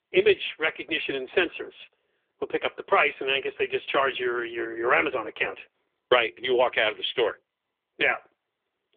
image recognition and sensors will pick up the price. And I guess they just charge your your, your Amazon account. Right. And you walk out of the store.